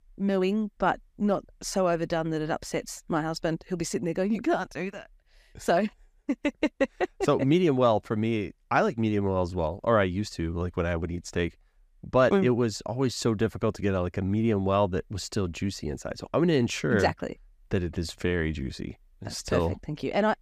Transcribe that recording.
mooing but not so overdone that it upsets my husband he'll be sitting there going you can't do that so so medium well for me i like medium well as well or i used to like when i would eat steak but mm. it was always so difficult to get a, like a medium well that was still juicy inside so i'm going to ensure exactly. that it is very juicy That's still perfect. thank you and i,